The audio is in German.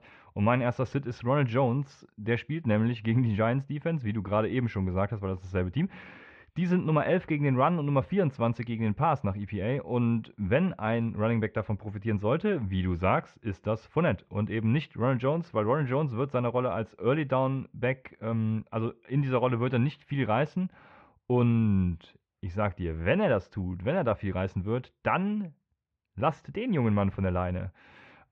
und mein erster Sit ist Ronald Jones, der spielt nämlich gegen die Giants Defense, wie du gerade eben schon gesagt hast, weil das ist dasselbe Team. Die sind Nummer 11 gegen den Run und Nummer 24 gegen den Pass nach EPA. Und wenn ein Running Back davon profitieren sollte, wie du sagst, ist das Fonette. Und eben nicht Ronald Jones, weil Ronald Jones wird seine Rolle als Early Down Back, ähm, also in dieser Rolle wird er nicht viel reißen. Und ich sag dir, wenn er das tut, wenn er da viel reißen wird, dann lasst den jungen Mann von der Leine.